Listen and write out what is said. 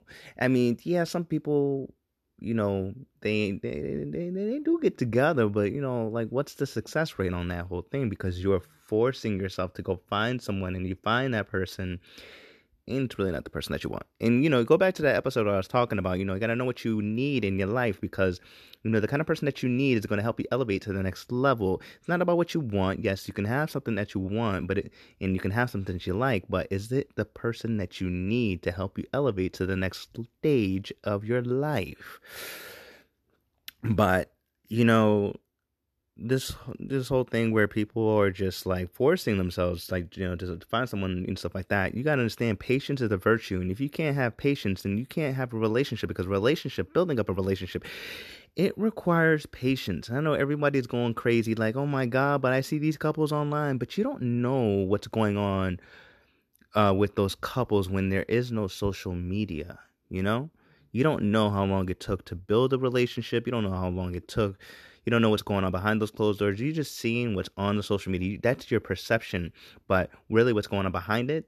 I mean, yeah, some people, you know, they they they, they, they do get together, but you know, like, what's the success rate on that whole thing? Because you're forcing yourself to go find someone, and you find that person and it's really not the person that you want and you know go back to that episode i was talking about you know you gotta know what you need in your life because you know the kind of person that you need is going to help you elevate to the next level it's not about what you want yes you can have something that you want but it and you can have something that you like but is it the person that you need to help you elevate to the next stage of your life but you know this this whole thing where people are just like forcing themselves like you know to find someone and stuff like that you got to understand patience is a virtue and if you can't have patience then you can't have a relationship because relationship building up a relationship it requires patience i know everybody's going crazy like oh my god but i see these couples online but you don't know what's going on uh with those couples when there is no social media you know you don't know how long it took to build a relationship you don't know how long it took you don't know what's going on behind those closed doors you're just seeing what's on the social media that's your perception but really what's going on behind it